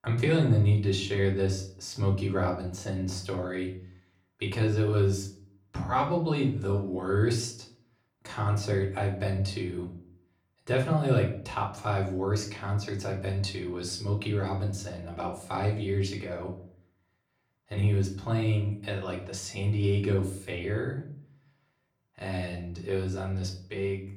I'm feeling the need to share this Smoky Robinson story because it was probably the worst concert i've been to definitely like top 5 worst concerts i've been to was smokey robinson about 5 years ago and he was playing at like the san diego fair and it was on this big